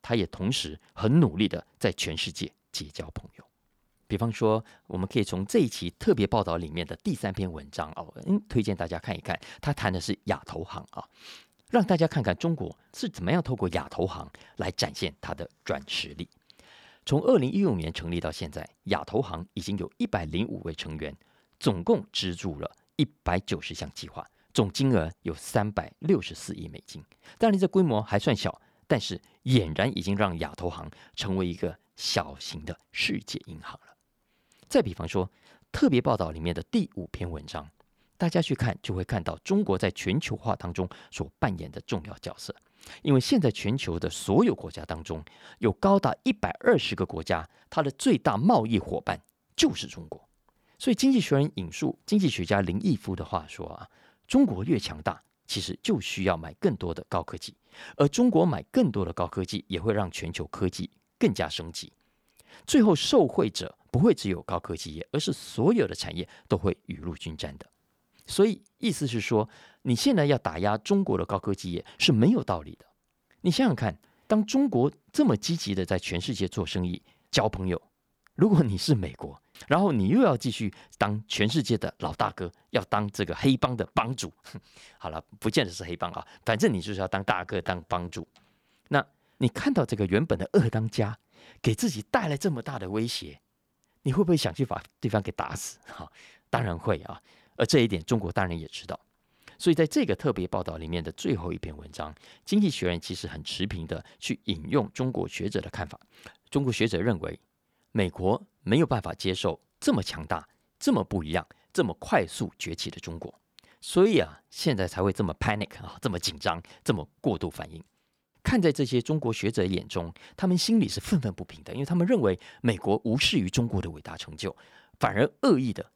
他也同时很努力的在全世界结交朋友。比方说，我们可以从这一期特别报道里面的第三篇文章哦，嗯，推荐大家看一看，他谈的是亚投行啊，让大家看看中国是怎么样透过亚投行来展现它的软实力。从二零一5年成立到现在，亚投行已经有一百零五位成员，总共资助了一百九十项计划，总金额有三百六十四亿美金。当然，这规模还算小，但是俨然已经让亚投行成为一个小型的世界银行了。再比方说，特别报道里面的第五篇文章，大家去看就会看到中国在全球化当中所扮演的重要角色。因为现在全球的所有国家当中，有高达一百二十个国家，它的最大贸易伙伴就是中国。所以，《经济学人》引述经济学家林毅夫的话说：“啊，中国越强大，其实就需要买更多的高科技，而中国买更多的高科技，也会让全球科技更加升级。最后，受惠者。”不会只有高科技业，而是所有的产业都会雨露均沾的。所以意思是说，你现在要打压中国的高科技业是没有道理的。你想想看，当中国这么积极的在全世界做生意、交朋友，如果你是美国，然后你又要继续当全世界的老大哥，要当这个黑帮的帮主，好了，不见得是黑帮啊，反正你就是要当大哥、当帮主。那你看到这个原本的二当家，给自己带来这么大的威胁。你会不会想去把对方给打死？哈，当然会啊。而这一点，中国当然也知道。所以，在这个特别报道里面的最后一篇文章，经济学人其实很持平的去引用中国学者的看法。中国学者认为，美国没有办法接受这么强大、这么不一样、这么快速崛起的中国，所以啊，现在才会这么 panic 啊，这么紧张，这么过度反应。看在这些中国学者眼中，他们心里是愤愤不平的，因为他们认为美国无视于中国的伟大成就，反而恶意的